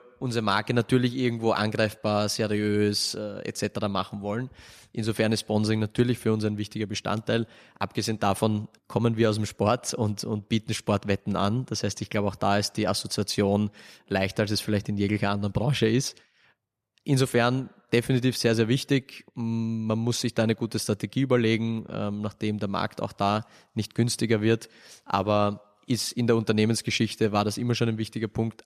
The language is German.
unsere Marke natürlich irgendwo angreifbar, seriös äh, etc. machen wollen. Insofern ist Sponsoring natürlich für uns ein wichtiger Bestandteil. Abgesehen davon kommen wir aus dem Sport und, und bieten Sportwetten an. Das heißt, ich glaube auch da ist die Assoziation leichter als es vielleicht in jeglicher anderen Branche ist. Insofern definitiv sehr, sehr wichtig. Man muss sich da eine gute Strategie überlegen, äh, nachdem der Markt auch da nicht günstiger wird. Aber... Ist in der Unternehmensgeschichte war das immer schon ein wichtiger Punkt.